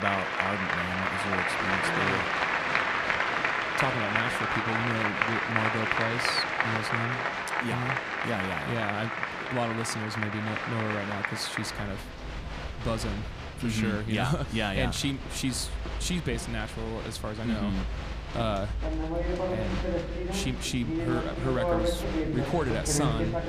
Ardent, man? What was your experience well, you know, there? Talking about Nashville people, you know the Margot Price, you know his name? Yeah. You know? Yeah, yeah, yeah. Yeah, A lot of listeners maybe know know her right now because she's kind of buzzing for Mm -hmm. sure. Yeah, yeah, yeah. And she she's she's based in Nashville, as far as I know. Mm -hmm. Uh, And she she her her record was recorded at Sun